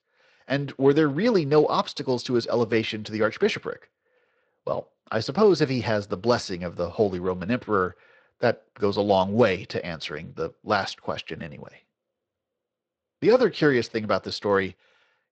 and were there really no obstacles to his elevation to the archbishopric? well, i suppose if he has the blessing of the holy roman emperor, that goes a long way to answering the last question anyway. the other curious thing about this story